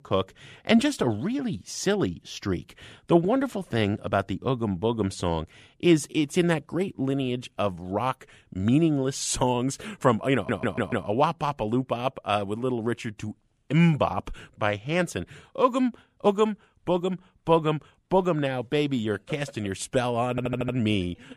Cooke, and just a really silly streak. The wonderful thing about the Ogem Boogum" song is it's in that great lineage of rock, meaning songs from you know a wop a loop a loop uh, with little richard to imbop by hanson ogum ogum bogum bogum Boogum Now, baby, you're casting your spell on me.